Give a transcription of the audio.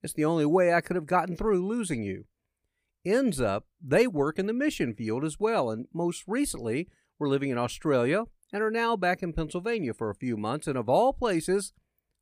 It's the only way I could have gotten through losing you. Ends up, they work in the mission field as well, and most recently were living in Australia and are now back in pennsylvania for a few months and of all places